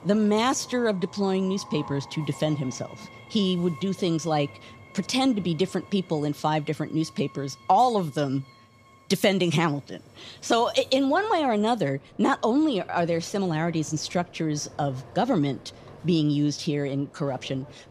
the master of deploying newspapers to defend himself he would do things like pretend to be different people in five different newspapers all of them defending hamilton so in one way or another not only are there similarities and structures of government being used here in corruption